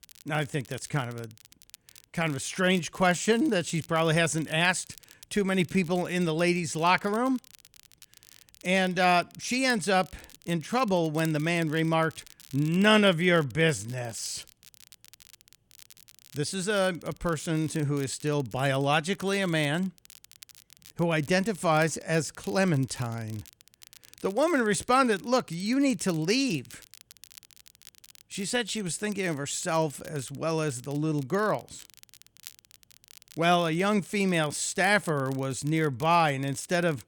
Now I think that's kind of a kind of a strange question that she probably hasn't asked too many people in the ladies' locker room, and uh, she ends up. In trouble when the man remarked, None of your business. This is a, a person to, who is still biologically a man who identifies as Clementine. The woman responded, Look, you need to leave. She said she was thinking of herself as well as the little girls. Well, a young female staffer was nearby, and instead of